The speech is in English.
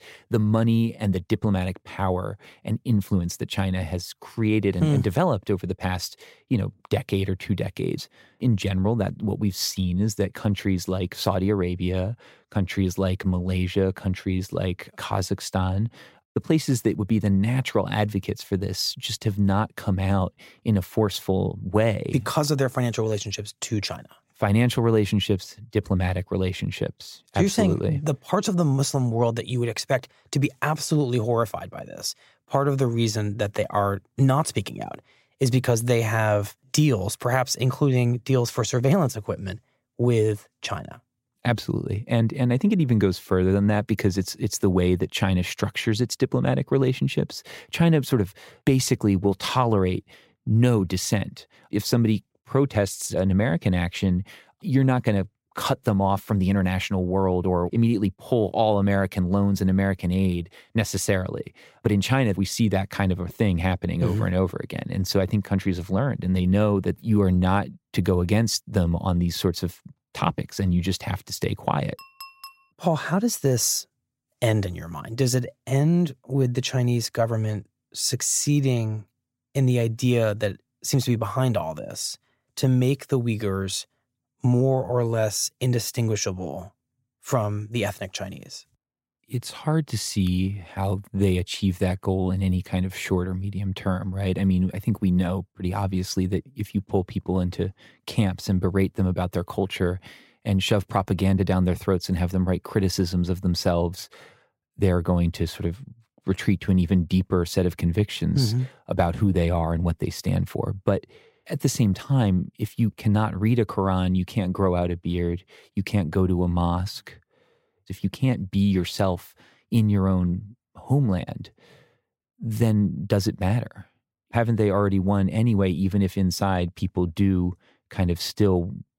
the money and the diplomatic power and influence that China has created and, mm. and developed over the past, you know decade or two decades in general that what we've seen is that countries like saudi arabia countries like malaysia countries like kazakhstan the places that would be the natural advocates for this just have not come out in a forceful way because of their financial relationships to china financial relationships diplomatic relationships so you're saying the parts of the muslim world that you would expect to be absolutely horrified by this part of the reason that they are not speaking out is because they have deals perhaps including deals for surveillance equipment with China. Absolutely. And and I think it even goes further than that because it's it's the way that China structures its diplomatic relationships. China sort of basically will tolerate no dissent. If somebody protests an American action, you're not going to Cut them off from the international world or immediately pull all American loans and American aid necessarily. But in China, we see that kind of a thing happening over mm-hmm. and over again. And so I think countries have learned and they know that you are not to go against them on these sorts of topics and you just have to stay quiet. Paul, how does this end in your mind? Does it end with the Chinese government succeeding in the idea that seems to be behind all this to make the Uyghurs? more or less indistinguishable from the ethnic chinese it's hard to see how they achieve that goal in any kind of short or medium term right i mean i think we know pretty obviously that if you pull people into camps and berate them about their culture and shove propaganda down their throats and have them write criticisms of themselves they're going to sort of retreat to an even deeper set of convictions mm-hmm. about who they are and what they stand for but at the same time, if you cannot read a quran, you can't grow out a beard, you can't go to a mosque. if you can't be yourself in your own homeland, then does it matter? haven't they already won anyway, even if inside people do kind of still